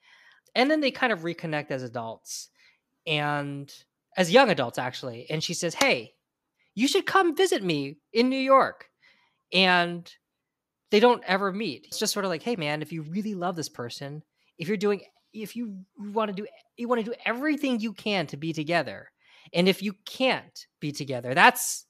And then they kind of reconnect as adults and as young adults actually. And she says, "Hey, you should come visit me in New York." And they don't ever meet. It's just sort of like, "Hey man, if you really love this person, if you're doing if you want to do you want to do everything you can to be together and if you can't be together that's